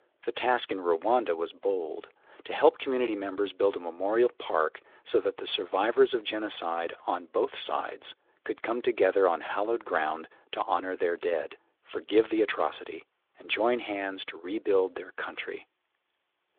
The task in Rwanda was bold to help community members build a memorial park so that the survivors of genocide on both sides could come together on hallowed ground. To honor their dead, forgive the atrocity, and join hands to rebuild their country.